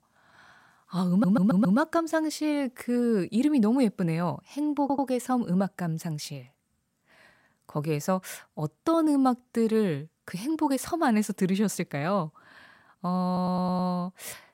아, 음악감상실 그 이름이 너무 예쁘네요. 행복의 섬 음악감상실. 거기에서 어떤 음악들을 그 행복의 섬 안에서 들으셨을까요? 어,